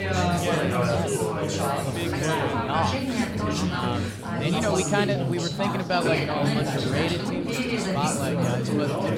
Wednesday ep before the yoffs. Um and you know we kind of we were thinking about like an all underrated team, just to spotlight guys, but with